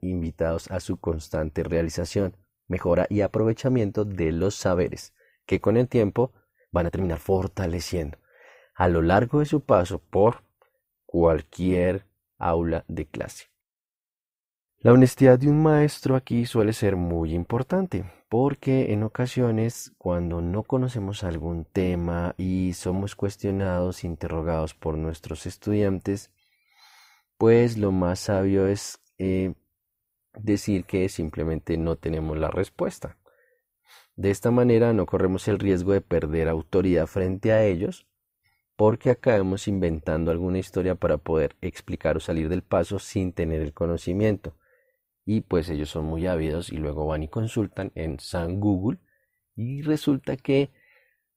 invitados a su constante realización, mejora y aprovechamiento de los saberes, que con el tiempo van a terminar fortaleciendo a lo largo de su paso por cualquier aula de clase. La honestidad de un maestro aquí suele ser muy importante, porque en ocasiones cuando no conocemos algún tema y somos cuestionados, interrogados por nuestros estudiantes, pues lo más sabio es eh, decir que simplemente no tenemos la respuesta. De esta manera no corremos el riesgo de perder autoridad frente a ellos porque acabemos inventando alguna historia para poder explicar o salir del paso sin tener el conocimiento. Y pues ellos son muy ávidos y luego van y consultan en San Google y resulta que